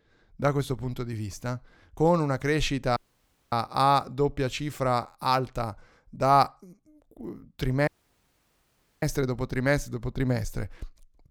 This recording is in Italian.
da questo punto di vista, con una crescita a doppia cifra alta da trimestre dopo trimestre dopo trimestre.